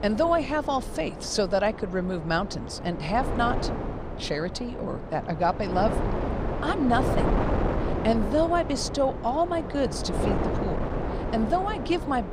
and though I have all faith so that I could remove mountains, and have not charity or that agape love, I'm nothing. And though I bestow all my goods to feed the poor, and though I give my